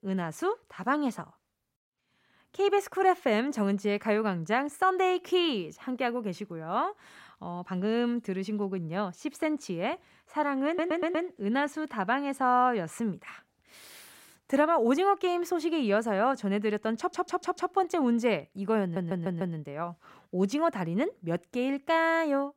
은하수 다방에서. KBS 쿨 FM 정은지의 가요광장 썬데이 퀴즈 함께하고 계시고요. 어, 방금 들으신 곡은요. 10cm의 사랑은 은하수 다방에서 였습니다. 드라마 오징어 게임 소식에 이어서요. 전해드렸던 첫 번째 문제 이거였는데요. 오징어 다리는 몇 개일까요?